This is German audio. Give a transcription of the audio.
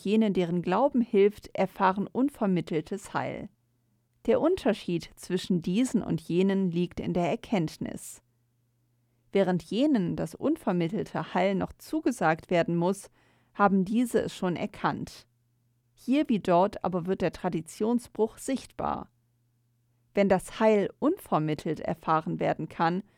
jene, deren Glauben hilft, erfahren unvermitteltes Heil. Der Unterschied zwischen diesen und jenen liegt in der Erkenntnis. Während jenen das unvermittelte Heil noch zugesagt werden muss, haben diese es schon erkannt. Hier wie dort aber wird der Traditionsbruch sichtbar. Wenn das Heil unvermittelt erfahren werden kann,